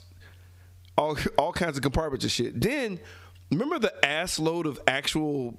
All, all kinds of compartments and shit. Then, remember the ass load of actual